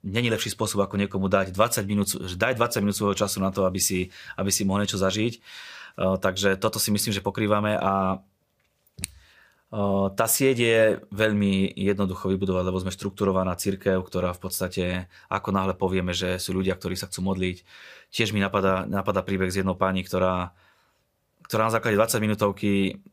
není lepší spôsob ako niekomu dať 20 minút, že daj 20 minút svojho času na to, aby si, aby si mohol niečo zažiť. Takže toto si myslím, že pokrývame a tá sieť je veľmi jednoducho vybudovať, lebo sme štrukturovaná církev, ktorá v podstate, ako náhle povieme, že sú ľudia, ktorí sa chcú modliť. Tiež mi napadá, napadá príbeh z jednou pani, ktorá ktorá na základe 20-minútovky